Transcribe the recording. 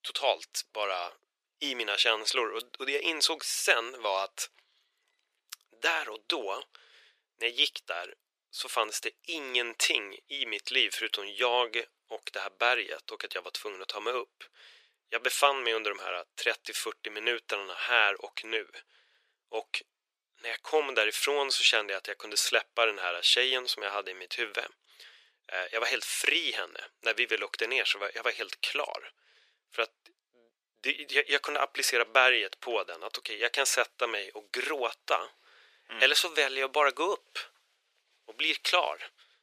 totalt bara i mina känslor och, och det jag insåg sen var att där och då, när jag gick där, så fanns det ingenting i mitt liv förutom jag och det här berget och att jag var tvungen att ta mig upp Jag befann mig under de här 30-40 minuterna här och nu och när jag kom därifrån så kände jag att jag kunde släppa den här tjejen som jag hade i mitt huvud. Eh, jag var helt fri henne. När vi väl åkte ner så var jag var helt klar. För att, det, jag, jag kunde applicera berget på den. Att okej, okay, jag kan sätta mig och gråta. Mm. Eller så väljer jag bara att bara gå upp. Och blir klar.